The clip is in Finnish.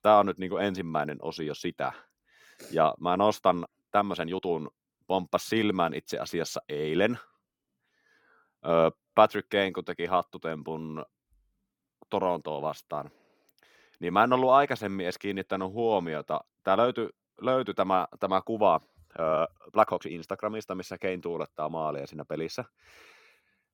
tämä on nyt niin ensimmäinen osio sitä. Ja mä nostan tämmöisen jutun pomppasilmään silmään itse asiassa eilen. Patrick Kane, kun teki hattutempun Torontoa vastaan, niin mä en ollut aikaisemmin edes kiinnittänyt huomiota. Tää löytyy, löytyy tämä, tämä kuva Blackhawksin Instagramista, missä Kane tuulettaa maalia siinä pelissä.